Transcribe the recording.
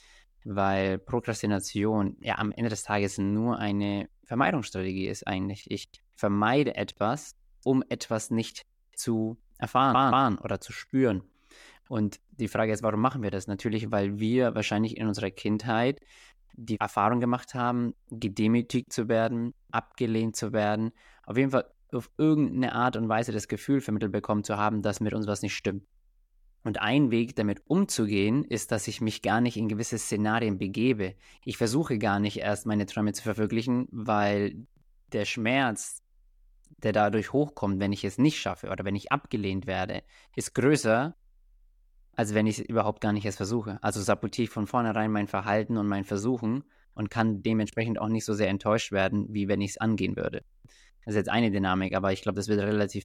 Weil Prokrastination ja am Ende des Tages nur eine Vermeidungsstrategie ist, eigentlich. Ich vermeide etwas, um etwas nicht zu erfahren oder zu spüren. Und die Frage ist, warum machen wir das? Natürlich, weil wir wahrscheinlich in unserer Kindheit die Erfahrung gemacht haben, gedemütigt zu werden, abgelehnt zu werden, auf jeden Fall auf irgendeine Art und Weise das Gefühl vermittelt bekommen zu haben, dass mit uns was nicht stimmt. Und ein Weg damit umzugehen, ist, dass ich mich gar nicht in gewisse Szenarien begebe. Ich versuche gar nicht erst, meine Träume zu verwirklichen, weil der Schmerz, der dadurch hochkommt, wenn ich es nicht schaffe oder wenn ich abgelehnt werde, ist größer, als wenn ich es überhaupt gar nicht erst versuche. Also sabotiere ich von vornherein mein Verhalten und mein Versuchen und kann dementsprechend auch nicht so sehr enttäuscht werden, wie wenn ich es angehen würde. Das ist jetzt eine Dynamik, aber ich glaube, das wird relativ